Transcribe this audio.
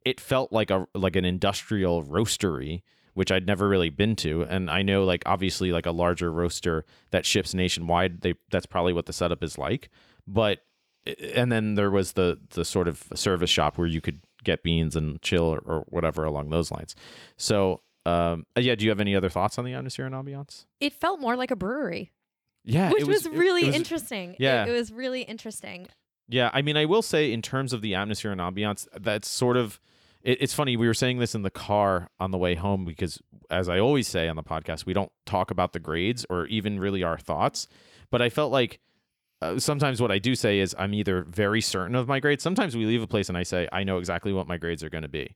It felt like a like an industrial roastery, which I'd never really been to. And I know, like obviously, like a larger roaster that ships nationwide. They that's probably what the setup is like. But and then there was the the sort of service shop where you could get beans and chill or, or whatever along those lines. So um, yeah, do you have any other thoughts on the atmosphere and ambiance? It felt more like a brewery. Yeah, which it was, was really it was, interesting. Yeah, it, it was really interesting. Yeah, I mean, I will say in terms of the atmosphere and ambiance, that's sort of. It's funny, we were saying this in the car on the way home because, as I always say on the podcast, we don't talk about the grades or even really our thoughts. But I felt like uh, sometimes what I do say is I'm either very certain of my grades, sometimes we leave a place and I say, I know exactly what my grades are going to be.